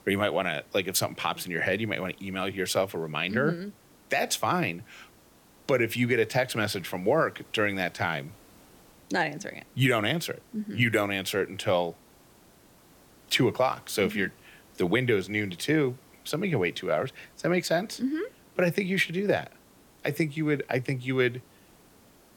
or you might want to like if something pops in your head you might want to email yourself a reminder mm-hmm. that's fine but if you get a text message from work during that time not answering it you don't answer it mm-hmm. you don't answer it until two o'clock so mm-hmm. if you're the window is noon to two somebody can wait two hours does that make sense mm-hmm. but i think you should do that i think you would i think you would